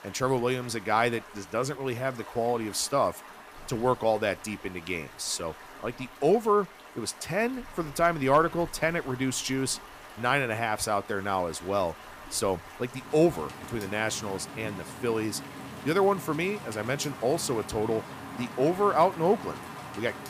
And Trevor Williams, a guy that just doesn't really have the quality of stuff to work all that deep into games. So like the over it was 10 for the time of the article, 10 at reduced juice, nine and a half's out there now as well. So, like the over between the Nationals and the Phillies. The other one for me, as I mentioned, also a total the over out in Oakland. We got